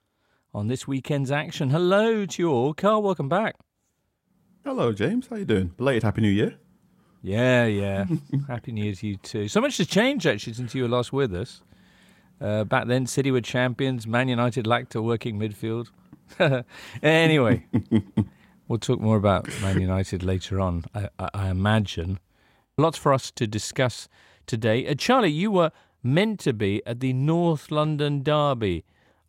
on this weekend's action. Hello to you all. Carl, welcome back. Hello, James. How are you doing? Belated Happy New Year. Yeah, yeah. happy New Year to you too. So much has changed, actually, since you were last with us. Uh, back then, City were champions, Man United lacked a working midfield. anyway, we'll talk more about Man United later on, I, I, I imagine. Lots for us to discuss today. Uh, Charlie, you were meant to be at the North London Derby